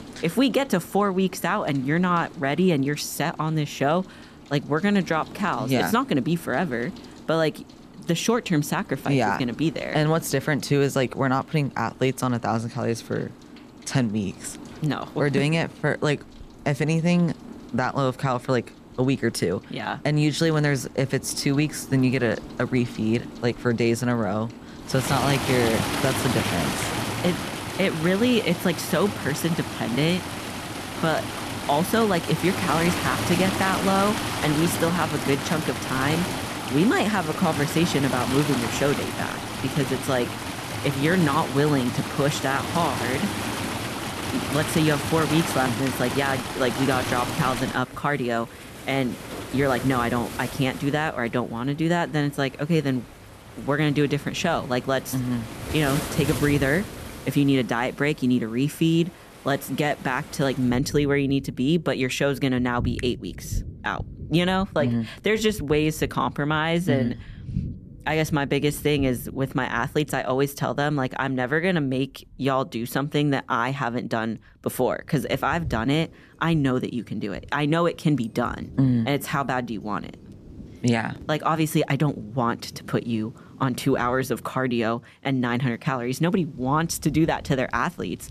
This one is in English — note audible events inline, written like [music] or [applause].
if we get to four weeks out and you're not ready and you're set on this show, like we're gonna drop cows. Yeah. It's not gonna be forever, but like the short term sacrifice yeah. is gonna be there. And what's different too is like we're not putting athletes on a thousand calories for ten weeks no we're [laughs] doing it for like if anything that low of cal for like a week or two yeah and usually when there's if it's two weeks then you get a a refeed like for days in a row so it's not like you're that's the difference it it really it's like so person dependent but also like if your calories have to get that low and we still have a good chunk of time we might have a conversation about moving your show date back because it's like if you're not willing to push that hard let's say you have four weeks left mm-hmm. and it's like, yeah, like we gotta drop cows and up cardio and you're like, no, I don't I can't do that or I don't wanna do that, then it's like, okay, then we're gonna do a different show. Like let's, mm-hmm. you know, take a breather. If you need a diet break, you need a refeed, let's get back to like mentally where you need to be, but your show's gonna now be eight weeks out. You know? Like mm-hmm. there's just ways to compromise mm-hmm. and I guess my biggest thing is with my athletes, I always tell them, like, I'm never going to make y'all do something that I haven't done before. Cause if I've done it, I know that you can do it. I know it can be done. Mm. And it's how bad do you want it? Yeah. Like, obviously, I don't want to put you on two hours of cardio and 900 calories. Nobody wants to do that to their athletes.